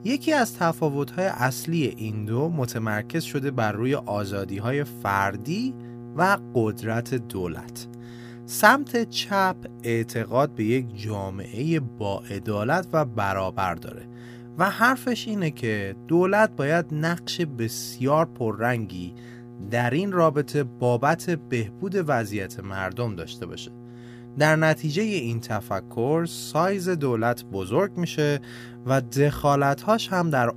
یکی از تفاوتهای اصلی این دو متمرکز شده بر روی آزادی های فردی و قدرت دولت سمت چپ اعتقاد به یک جامعه با عدالت و برابر داره و حرفش اینه که دولت باید نقش بسیار پررنگی در این رابطه بابت بهبود وضعیت مردم داشته باشه در نتیجه این تفکر سایز دولت بزرگ میشه و دخالتهاش هم در